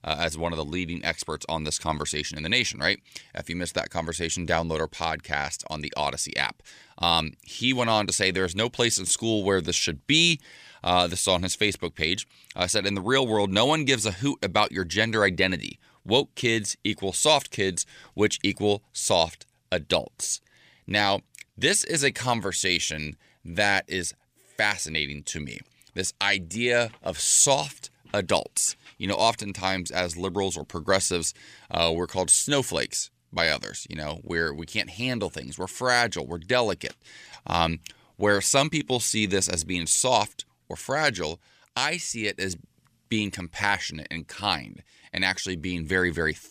uh, as one of the leading experts on this conversation in the nation, right? If you missed that conversation, download our podcast on the Odyssey app. Um, he went on to say, There is no place in school where this should be. Uh, this is on his Facebook page. I uh, said, In the real world, no one gives a hoot about your gender identity. Woke kids equal soft kids, which equal soft adults. Now, this is a conversation that is fascinating to me. This idea of soft adults. You know, oftentimes as liberals or progressives, uh, we're called snowflakes by others, you know, where we can't handle things. We're fragile. We're delicate. Um, where some people see this as being soft or fragile, I see it as. Being compassionate and kind, and actually being very, very